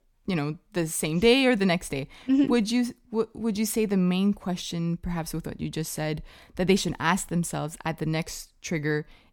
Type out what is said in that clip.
you know, the same day or the next day. Mm-hmm. Would, you, w- would you say the main question, perhaps with what you just said, that they should ask themselves at the next trigger